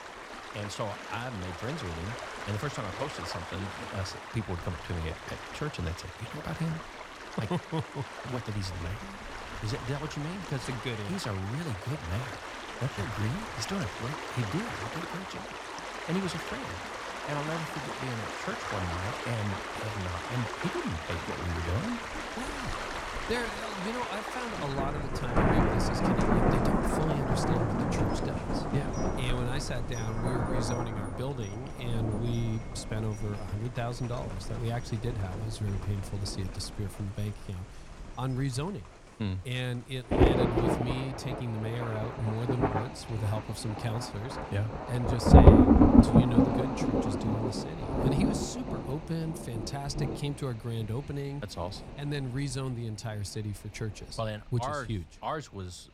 and so i made friends with him and the first time i posted something uh, people would come up to me at, at church and they'd say do you know about him like what? That he's the mayor? Is that, is that what you mean? Because he's a really good mayor. Don't you agree? He's doing a great. He did. He did a great job. And he was a friend. And I'll never forget being at church one night, and and uh, and he didn't hate what we were doing. Yeah, there. You know, I've found a lot of the time, and maybe this is Canadian. They don't fully understand what the church does. Yeah. And when I sat down, we were rezoning our building and we spent over $100,000 that we actually did have. It was very painful to see it disappear from the bank account on rezoning. Hmm. and it landed with me taking the mayor out more than once with the help of some counselors yeah. and just saying do you know the good churches do in the city and he was super open fantastic came to our grand opening that's awesome and then rezoned the entire city for churches well, which ours, is huge ours was